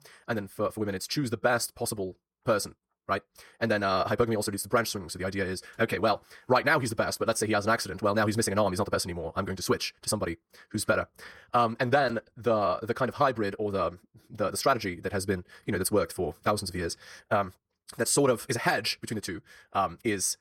and then for for women it's choose the best possible person, right? And then uh, hypergamy also leads to branch swinging. So the idea is, okay, well, right now he's the best, but let's say he has an accident. Well, now he's missing an arm. He's not the best anymore. I'm going to switch to somebody. Who's better, um, and then the the kind of hybrid or the the the strategy that has been you know that's worked for thousands of years, um, that sort of is a hedge between the two um, is